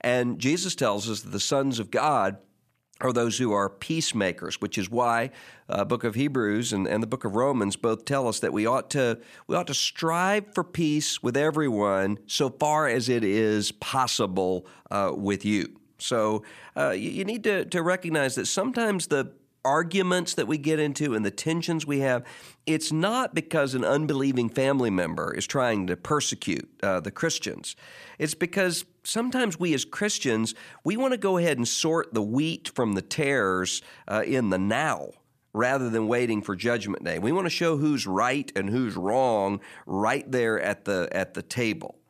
and Jesus tells us that the sons of God. Are those who are peacemakers, which is why uh, Book of Hebrews and, and the Book of Romans both tell us that we ought to we ought to strive for peace with everyone so far as it is possible uh, with you. So uh, you, you need to, to recognize that sometimes the arguments that we get into and the tensions we have, it's not because an unbelieving family member is trying to persecute uh, the Christians. It's because sometimes we as christians we want to go ahead and sort the wheat from the tares uh, in the now rather than waiting for judgment day we want to show who's right and who's wrong right there at the at the table